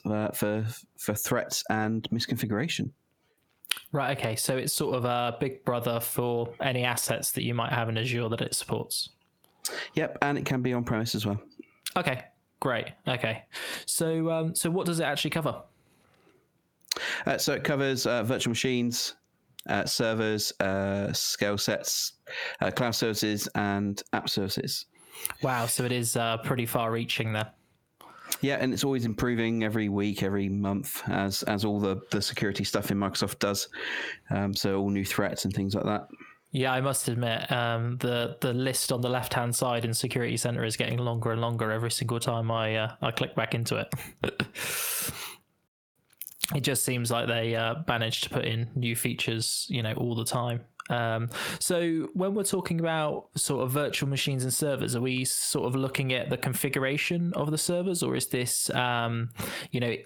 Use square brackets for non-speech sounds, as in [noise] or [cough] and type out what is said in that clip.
uh, for for threats and misconfiguration. Right. Okay. So it's sort of a big brother for any assets that you might have in Azure that it supports. Yep, and it can be on-premise as well. Okay. Great. Okay. So um, so what does it actually cover? Uh, so it covers uh, virtual machines, uh, servers, uh, scale sets, uh, cloud services, and app services. Wow! So it is uh, pretty far-reaching, there. Yeah, and it's always improving every week, every month, as as all the, the security stuff in Microsoft does. Um, so all new threats and things like that. Yeah, I must admit, um, the the list on the left hand side in Security Center is getting longer and longer every single time I uh, I click back into it. [laughs] It just seems like they uh, managed to put in new features, you know, all the time. Um, so, when we're talking about sort of virtual machines and servers, are we sort of looking at the configuration of the servers, or is this, um, you know,